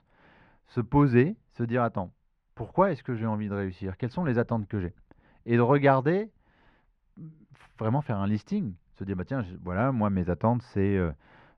Se poser, se dire attends, pourquoi est-ce que j'ai envie de réussir Quelles sont les attentes que j'ai Et de regarder, vraiment faire un listing, se dire bah tiens, voilà, moi, mes attentes, c'est. Euh,